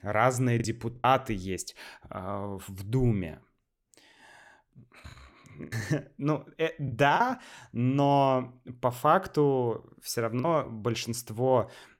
разные депутаты, есть в думе. Ну, да, но по факту, все равно большинство